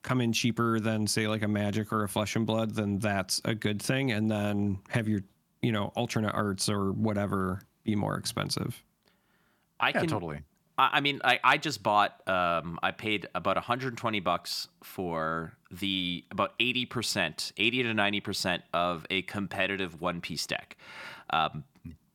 come in cheaper than say like a magic or a flesh and blood then that's a good thing and then have your you know alternate arts or whatever be more expensive i yeah, can totally I mean, I, I just bought, um, I paid about 120 bucks for the about 80%, 80 to 90% of a competitive one piece deck. Um,